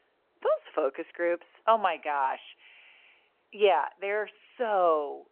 those focus groups oh my gosh yeah they're so